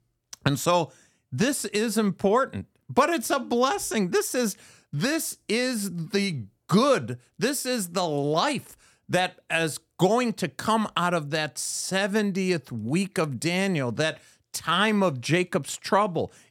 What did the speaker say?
And so this is important, but it's a blessing. This is this is the good. This is the life that is going to come out of that 70th week of Daniel, that time of Jacob's trouble.